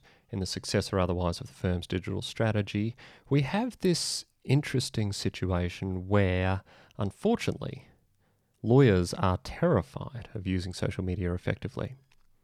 in the success or otherwise of the firm's digital strategy, we have this interesting situation where, unfortunately, lawyers are terrified of using social media effectively.